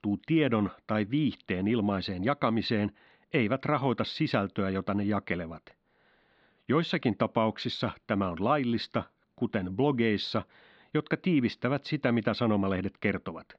tiedon tai viihteen ilmaiseen jakamiseen, eivät rahoita sisältöä, jota ne jakelevat. Joissakin tapauksissa tämä on laillista, kuten blogeissa, jotka tiivistävät sitä, mitä sanomalehdet kertovat.